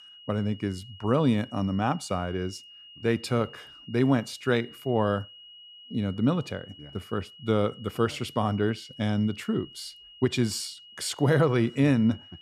what I think is brilliant on the map side is they took, they went straight for, you know, the military, yeah. the first the the first responders and the troops, which is squarely in